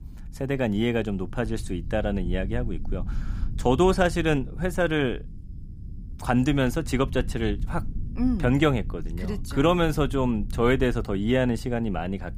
세대 간 이해가 좀 높아질 수 있다라는 이야기하고 있고요. 저도 사실은 회사를 관두면서 직업 자체를 확 음, 변경했거든요. 그랬죠. 그러면서 좀 저에 대해서 더 이해하는 시간이 많이